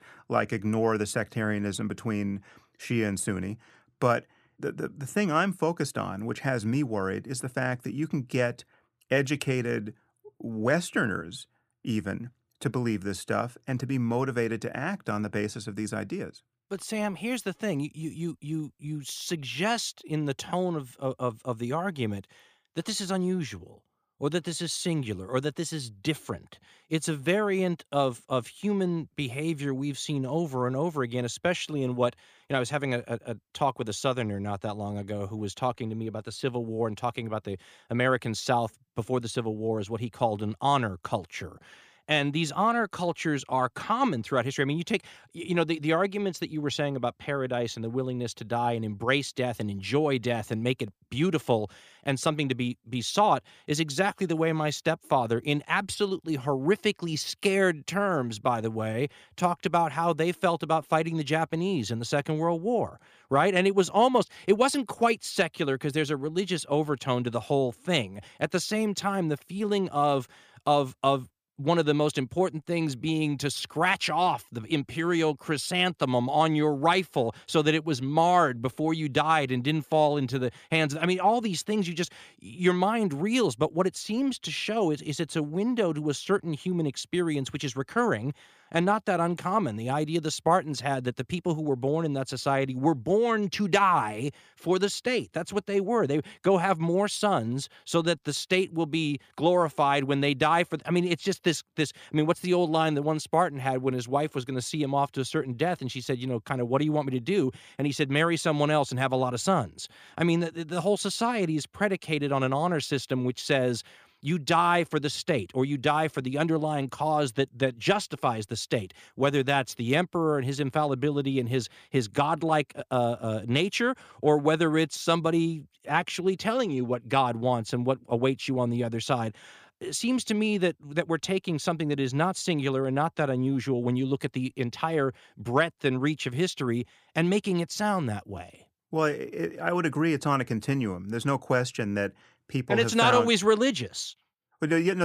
like ignore the sectarianism between Shia and Sunni. But— the, the, the thing i'm focused on which has me worried is the fact that you can get educated westerners even to believe this stuff and to be motivated to act on the basis of these ideas but sam here's the thing you, you, you, you suggest in the tone of, of, of the argument that this is unusual or that this is singular, or that this is different. It's a variant of, of human behavior we've seen over and over again, especially in what, you know, I was having a, a talk with a Southerner not that long ago who was talking to me about the Civil War and talking about the American South before the Civil War as what he called an honor culture and these honor cultures are common throughout history. I mean, you take you know the, the arguments that you were saying about paradise and the willingness to die and embrace death and enjoy death and make it beautiful and something to be be sought is exactly the way my stepfather in absolutely horrifically scared terms by the way talked about how they felt about fighting the Japanese in the Second World War, right? And it was almost it wasn't quite secular because there's a religious overtone to the whole thing. At the same time, the feeling of of of one of the most important things being to scratch off the imperial chrysanthemum on your rifle so that it was marred before you died and didn't fall into the hands of I mean all these things you just your mind reels but what it seems to show is is it's a window to a certain human experience which is recurring and not that uncommon the idea the Spartans had that the people who were born in that society were born to die for the state that's what they were they go have more sons so that the state will be glorified when they die for th- i mean it's just this this i mean what's the old line that one Spartan had when his wife was going to see him off to a certain death and she said you know kind of what do you want me to do and he said marry someone else and have a lot of sons i mean the, the whole society is predicated on an honor system which says you die for the state, or you die for the underlying cause that, that justifies the state. Whether that's the emperor and his infallibility and his his godlike uh, uh, nature, or whether it's somebody actually telling you what God wants and what awaits you on the other side, it seems to me that that we're taking something that is not singular and not that unusual when you look at the entire breadth and reach of history and making it sound that way. Well, it, I would agree. It's on a continuum. There's no question that. People and it's not found, always religious, but you no,